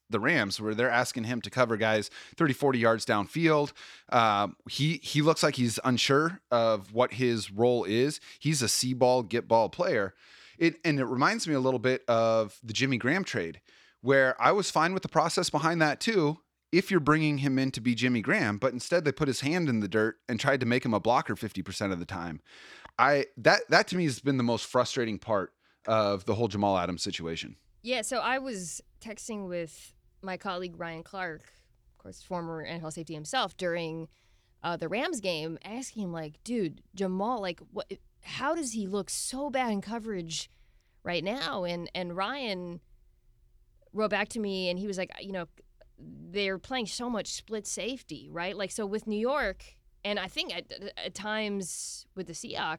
the Rams, where they're asking him to cover guys 30, 40 yards downfield. Um, he he looks like he's unsure of what his role is. He's a see ball, get ball player. It, and it reminds me a little bit of the Jimmy Graham trade, where I was fine with the process behind that too, if you're bringing him in to be Jimmy Graham. But instead, they put his hand in the dirt and tried to make him a blocker 50% of the time. I That, that to me has been the most frustrating part of the whole Jamal Adams situation. Yeah, so I was texting with my colleague Ryan Clark, of course former health safety himself, during uh, the Rams game, asking him like, "Dude, Jamal, like, what? How does he look so bad in coverage right now?" And and Ryan wrote back to me, and he was like, "You know, they're playing so much split safety, right? Like, so with New York, and I think at, at times with the